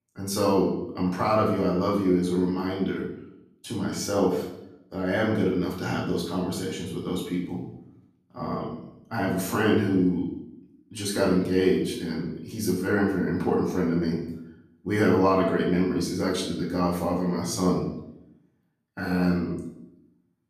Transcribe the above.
And so I'm proud of you. I love you as a reminder to myself that I am good enough to have those conversations with those people. Um, I have a friend who just got engaged, and he's a very, very important friend to me. We have a lot of great memories. He's actually the godfather of my son. And